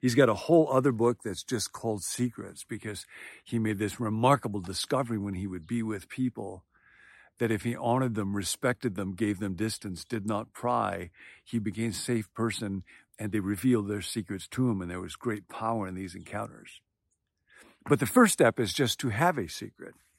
he's got a whole other book that's just called secrets because he made this remarkable discovery when he would be with people that if he honored them respected them gave them distance did not pry he became safe person and they revealed their secrets to him and there was great power in these encounters but the first step is just to have a secret